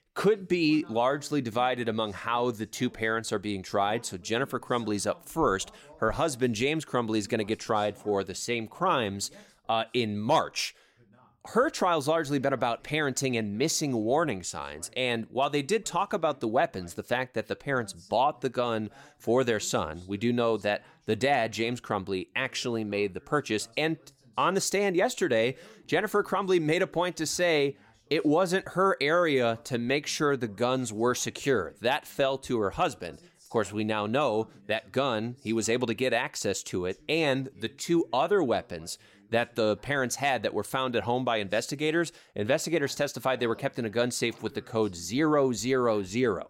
could be largely divided among how the two parents are being tried. So Jennifer Crumbly's up first. Her husband James Crumbly is going to get tried for the same crimes uh, in March. Her trial's largely been about parenting and missing warning signs. And while they did talk about the weapons, the fact that the parents bought the gun for their son, we do know that the dad, James Crumbly, actually made the purchase. And on the stand yesterday, Jennifer Crumbly made a point to say it wasn't her area to make sure the guns were secure. That fell to her husband. Of course, we now know that gun, he was able to get access to it and the two other weapons that the parents had that were found at home by investigators investigators testified they were kept in a gun safe with the code 0000 mm-hmm.